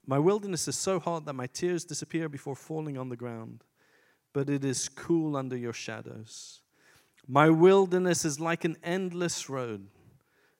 my wilderness is so hot that my tears disappear before falling on the ground, but it is cool under your shadows. My wilderness is like an endless road,